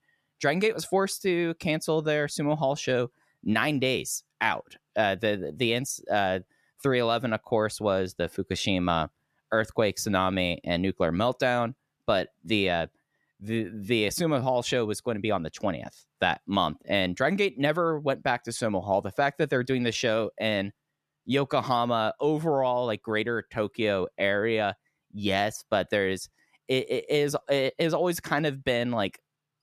Dragon Gate was forced to cancel their sumo hall show nine days out. Uh, the the ins uh, three eleven of course was the Fukushima earthquake tsunami and nuclear meltdown. But the uh, the the Sumo Hall show was going to be on the twentieth that month. And Dragon Gate never went back to Sumo Hall. The fact that they're doing the show in Yokohama, overall like Greater Tokyo area, yes. But there is it, it is it has always kind of been like